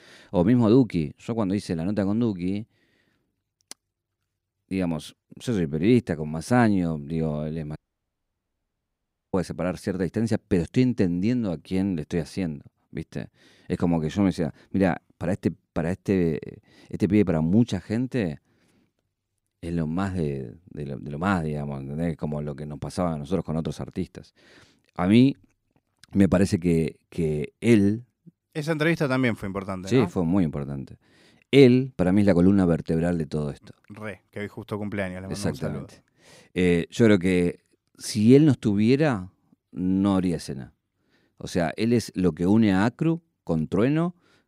O mismo Duki. Yo cuando hice la nota con Duki, digamos, yo soy periodista con más años, digo, él es más puede separar cierta distancia, pero estoy entendiendo a quién le estoy haciendo, ¿viste? Es como que yo me decía, mira, para este. Para este, este pibe para mucha gente. Es lo más de, de, lo, de lo más, digamos, ¿entendés? como lo que nos pasaba a nosotros con otros artistas. A mí me parece que, que él. Esa entrevista también fue importante. ¿no? Sí, fue muy importante. Él, para mí, es la columna vertebral de todo esto. Re, que hoy justo cumpleaños la Exactamente. Eh, yo creo que si él no estuviera, no habría escena. O sea, él es lo que une a Acru con Trueno.